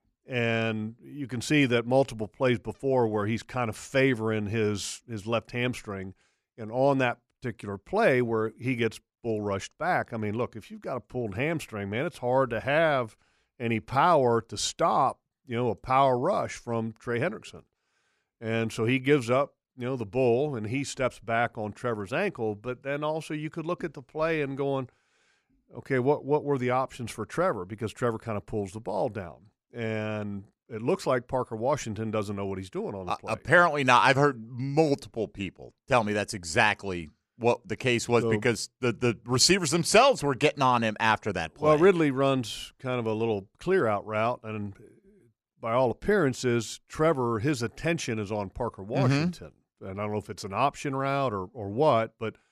and you can see that multiple plays before where he's kind of favoring his, his left hamstring and on that particular play where he gets bull rushed back i mean look if you've got a pulled hamstring man it's hard to have any power to stop you know, a power rush from Trey Hendrickson. And so he gives up, you know, the bull and he steps back on Trevor's ankle, but then also you could look at the play and going, okay, what what were the options for Trevor? Because Trevor kind of pulls the ball down. And it looks like Parker Washington doesn't know what he's doing on the play. Uh, apparently not. I've heard multiple people tell me that's exactly what the case was so, because the, the receivers themselves were getting on him after that play. Well Ridley runs kind of a little clear out route and by all appearances, Trevor, his attention is on Parker Washington. Mm-hmm. And I don't know if it's an option route or, or what, but